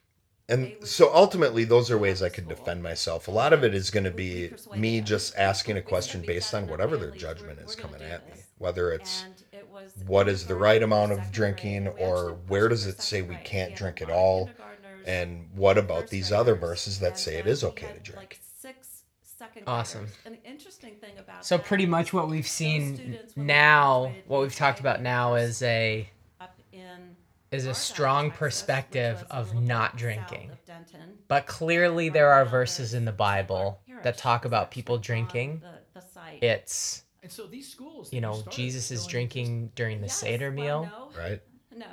and so ultimately, those are ways I could defend myself. A lot of it is going to be me just asking a question based on whatever their judgment is coming at me, whether it's what is the right amount of drinking or where does it say we can't drink at all? And what about these other verses that say it is okay to drink? Awesome. So, pretty much what we've seen now, what we've talked about now is a is a strong perspective of not drinking but clearly there are verses in the bible that talk about people drinking it's you know jesus is drinking during the seder meal right